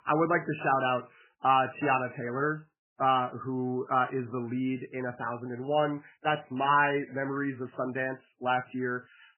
i would like to shout out uh tiana taylor uh who uh is the lead in a thousand and one that's my memories of sundance last year